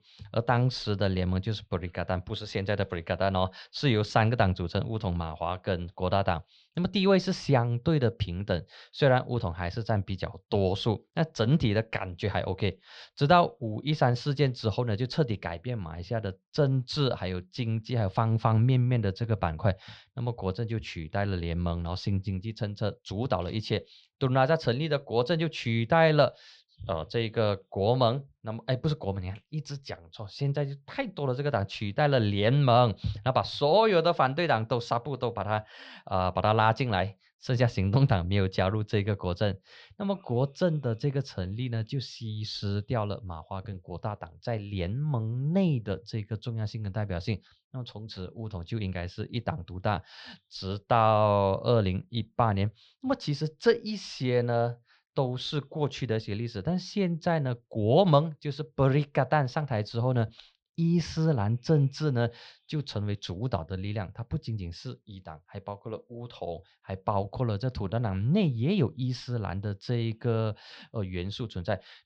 ，而当时的联盟就是布里格丹，不是现在的布里格丹哦，是由三个党组成：乌统、马华跟国大党。那么地位是相对的平等，虽然乌统还是占比较多数，那整体的感觉还 OK。直到五一三事件之后呢，就彻底改变马来西亚的政治，还有经济，还有方方面面的这个板块。那么国政就取代了联盟，然后新经济政策主导了一切。东拉在成立的国政就取代了。呃，这个国盟，那么哎，不是国盟，你看一直讲错，现在就太多了。这个党取代了联盟，然后把所有的反对党都杀部都把他呃，把他拉进来，剩下行动党没有加入这个国阵，那么国政的这个成立呢，就稀释掉了马华跟国大党在联盟内的这个重要性跟代表性。那么从此，巫统就应该是一党独大，直到二零一八年。那么其实这一些呢？都是过去的一些历史，但现在呢，国盟就是布里嘎旦上台之后呢，伊斯兰政治呢就成为主导的力量。它不仅仅是一党，还包括了乌头，还包括了这土特党,党内也有伊斯兰的这一个呃元素存在